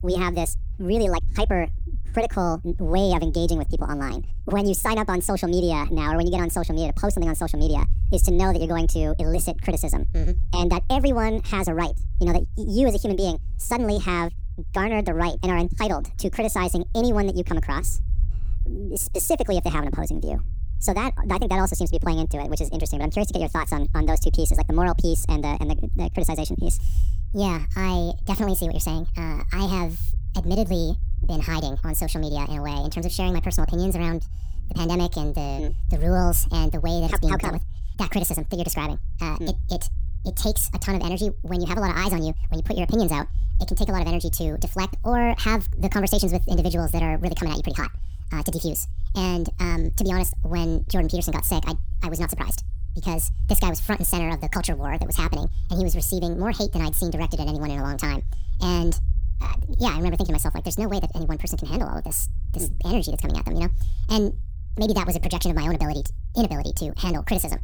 we have this really like hyper critical way of engaging with people online when you sign up on social media now or when you get on social media to post something on social media is to know that you're going to elicit criticism hmm and that everyone has a right you know that you as a human being suddenly have garnered the right and are entitled to criticizing anyone that you come across specifically if they have an opposing view so that i think that also seems to be playing into it which is interesting but i'm curious to get your thoughts on on those two pieces like the moral piece and the and the the criticism piece yeah, I definitely see what you're saying. Uh I have admittedly been hiding on social media in a way in terms of sharing my personal opinions around the pandemic and the mm. the rules and the way that it's how, being how dealt come? with. That criticism that you're describing. Uh mm. it it it takes a ton of energy when you have a lot of eyes on you when you put your opinions out it can take a lot of energy to deflect or have the conversations with individuals that are really coming at you pretty hot uh, to defuse. And um, to be honest, when Jordan Peterson got sick, I I was not surprised because this guy was front and center of the culture war that was happening, and he was receiving more hate than I'd seen directed at anyone in a long time, and. Uh, yeah i remember thinking to myself like there's no way that any one person can handle all of this this mm. energy that's coming at them you know and maybe that was a projection of my own ability to, inability to handle criticism